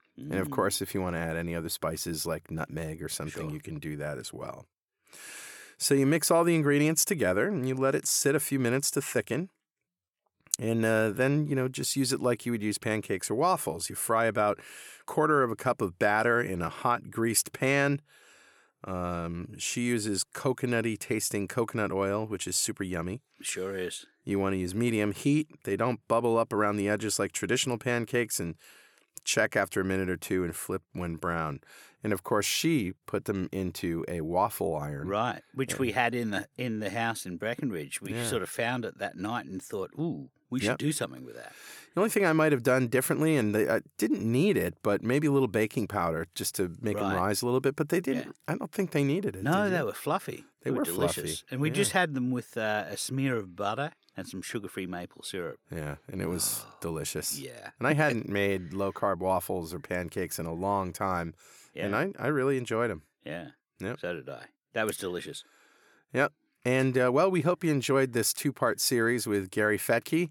And of course, if you want to add any other spices like nutmeg or something, sure. you can do that as well. So you mix all the ingredients together and you let it sit a few minutes to thicken. And uh, then, you know, just use it like you would use pancakes or waffles. You fry about a quarter of a cup of batter in a hot, greased pan. Um she uses coconutty tasting coconut oil, which is super yummy. Sure is. You want to use medium heat. They don't bubble up around the edges like traditional pancakes and check after a minute or two and flip when brown. And of course she put them into a waffle iron. Right. Which and, we had in the in the house in Breckenridge. We yeah. sort of found it that night and thought, ooh. We should yep. do something with that. The only thing I might have done differently, and I uh, didn't need it, but maybe a little baking powder just to make right. them rise a little bit, but they didn't. Yeah. I don't think they needed it. No, they, they were fluffy. They were delicious. Fluffy. And we yeah. just had them with uh, a smear of butter and some sugar-free maple syrup. Yeah. And it was oh, delicious. Yeah. and I hadn't made low-carb waffles or pancakes in a long time, yeah. and I, I really enjoyed them. Yeah. Yep. So did I. That was delicious. Yep. And uh, well, we hope you enjoyed this two part series with Gary Fetke.